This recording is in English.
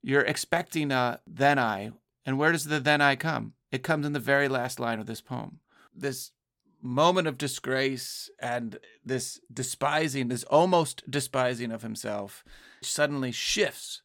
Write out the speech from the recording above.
you're expecting a then i and where does the then i come it comes in the very last line of this poem this Moment of disgrace and this despising, this almost despising of himself, suddenly shifts